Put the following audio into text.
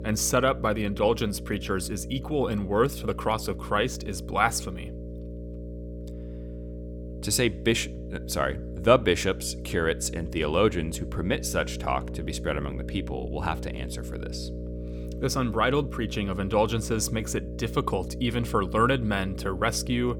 and set up by the indulgence preachers is equal in worth to the cross of Christ is blasphemy. To say, bishop, sorry, the bishops, curates, and theologians who permit such talk to be spread among the people will have to answer for this. This unbridled preaching of indulgences makes it difficult even for learned men to rescue